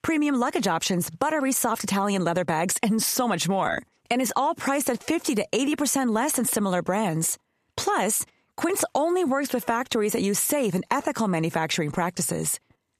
premium luggage options, buttery soft Italian leather bags, and so much more. And is all priced at fifty to eighty percent less than similar brands. Plus, Quince only works with factories that use safe and ethical manufacturing practices.